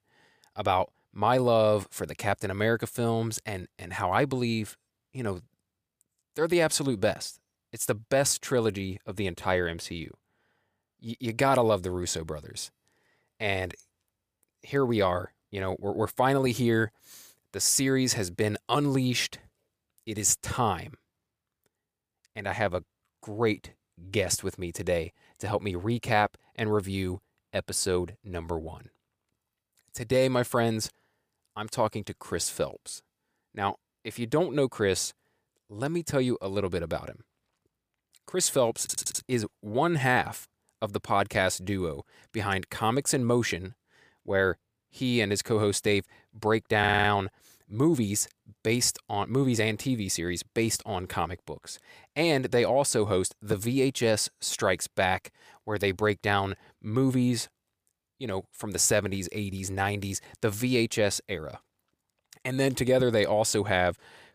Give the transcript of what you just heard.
about my love for the captain america films and, and how i believe you know they're the absolute best it's the best trilogy of the entire mcu you gotta love the Russo brothers. And here we are. You know, we're, we're finally here. The series has been unleashed. It is time. And I have a great guest with me today to help me recap and review episode number one. Today, my friends, I'm talking to Chris Phelps. Now, if you don't know Chris, let me tell you a little bit about him. Chris Phelps is one half. Of the podcast duo behind Comics in Motion, where he and his co host Dave break down movies based on movies and TV series based on comic books. And they also host the VHS Strikes Back, where they break down movies, you know, from the 70s, 80s, 90s, the VHS era. And then together they also have